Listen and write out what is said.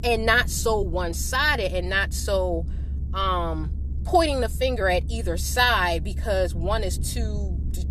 and not so one-sided and not so um, pointing the finger at either side because one is too